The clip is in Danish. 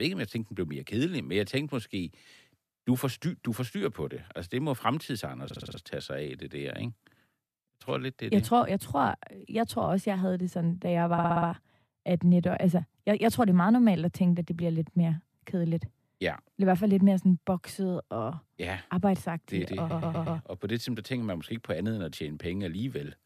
ikke, om jeg tænkte, at den blev mere kedelig, men jeg tænkte måske, du får du får styr på det. Altså, det må fremtidsanders tage sig af, det der, ikke? Jeg tror lidt, det er det. jeg Tror, jeg, tror, jeg tror også, jeg havde det sådan, da jeg var... At netop, altså, jeg, jeg tror, det er meget normalt at tænke, at det bliver lidt mere kedeligt. Ja. Det i hvert fald lidt mere sådan bokset og ja, arbejdsagtigt. Det, det. Og... og... på det tidspunkt tænker man måske ikke på andet end at tjene penge alligevel.